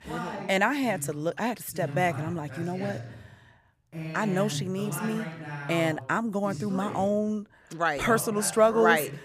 and i had to look i had to step back and i'm like you know what i know she needs me and i'm going through my own right. personal struggles right?